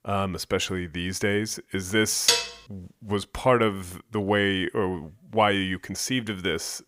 um, especially these days. Is this was part of the way or why you conceived of this